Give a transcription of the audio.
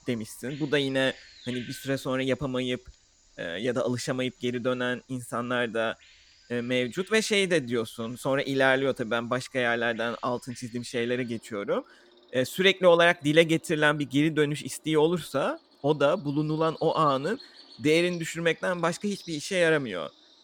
demişsin. Bu da yine hani bir süre sonra yapamayıp e, ya da alışamayıp geri dönen insanlar da e, mevcut. Ve şey de diyorsun sonra ilerliyor tabii ben başka yerlerden altın çizdiğim şeylere geçiyorum. E, sürekli olarak dile getirilen bir geri dönüş isteği olursa o da bulunulan o anın değerini düşürmekten başka hiçbir işe yaramıyor